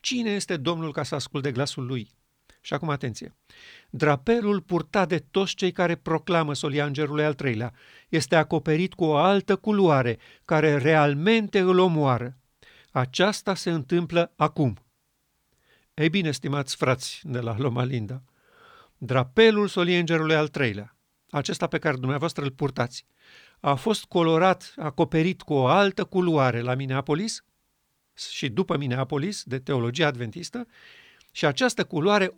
cine este Domnul ca să asculte glasul lui? Și acum atenție! Drapelul purtat de toți cei care proclamă soliangerului al treilea este acoperit cu o altă culoare care realmente îl omoară. Aceasta se întâmplă acum. Ei bine, stimați frați de la Loma Linda, drapelul soliangerului al treilea, acesta pe care dumneavoastră îl purtați, a fost colorat, acoperit cu o altă culoare la Minneapolis și după Minneapolis, de teologia adventistă, și această culoare